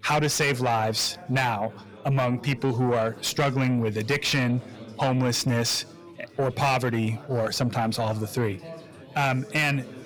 how to save lives now among people who are struggling with addiction homelessness or poverty or sometimes all of the three um, and